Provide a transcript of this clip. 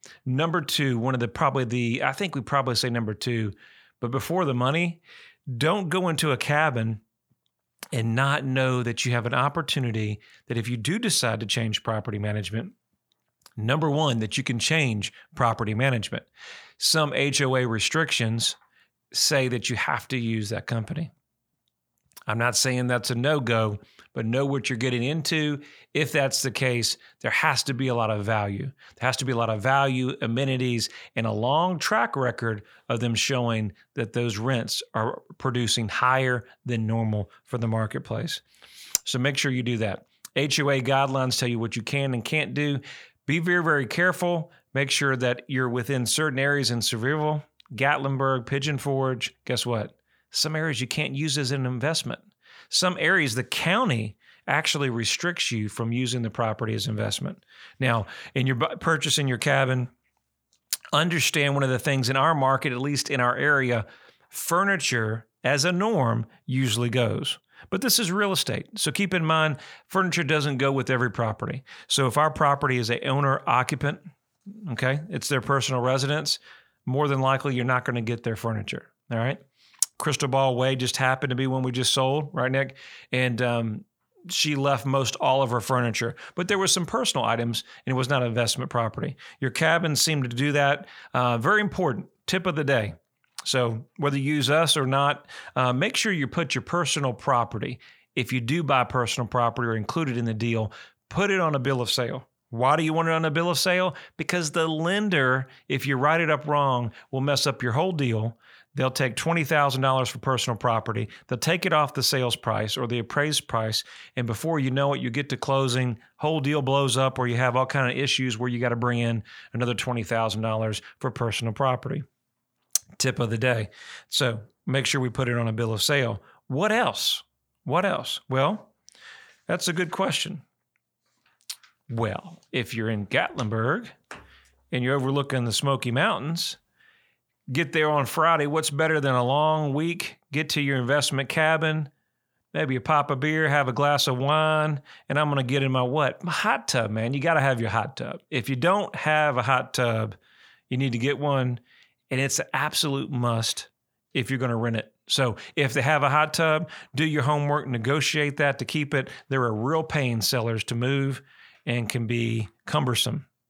Number two, one of the probably the, I think we probably say number two, but before the money, don't go into a cabin. And not know that you have an opportunity that if you do decide to change property management, number one, that you can change property management. Some HOA restrictions say that you have to use that company. I'm not saying that's a no-go, but know what you're getting into. If that's the case, there has to be a lot of value. There has to be a lot of value, amenities, and a long track record of them showing that those rents are producing higher than normal for the marketplace. So make sure you do that. HOA guidelines tell you what you can and can't do. Be very, very careful. Make sure that you're within certain areas in Sevierville, Gatlinburg, Pigeon Forge. Guess what? some areas you can't use as an investment some areas the county actually restricts you from using the property as investment now in your purchasing your cabin understand one of the things in our market at least in our area furniture as a norm usually goes but this is real estate so keep in mind furniture doesn't go with every property so if our property is a owner occupant okay it's their personal residence more than likely you're not going to get their furniture all right Crystal Ball Way just happened to be when we just sold, right, Nick? And um, she left most all of her furniture, but there were some personal items and it was not an investment property. Your cabin seemed to do that. Uh, very important tip of the day. So, whether you use us or not, uh, make sure you put your personal property. If you do buy personal property or include it in the deal, put it on a bill of sale. Why do you want it on a bill of sale? Because the lender, if you write it up wrong, will mess up your whole deal. They'll take twenty thousand dollars for personal property. They'll take it off the sales price or the appraised price and before you know it, you get to closing. whole deal blows up or you have all kind of issues where you got to bring in another twenty thousand dollars for personal property. tip of the day. So make sure we put it on a bill of sale. What else? What else? Well, that's a good question. Well, if you're in Gatlinburg and you're overlooking the Smoky mountains, Get there on Friday, what's better than a long week? Get to your investment cabin, maybe a pop of beer, have a glass of wine, and I'm gonna get in my what? My hot tub, man. You gotta have your hot tub. If you don't have a hot tub, you need to get one. And it's an absolute must if you're gonna rent it. So if they have a hot tub, do your homework, negotiate that to keep it. There are real pain sellers to move and can be cumbersome.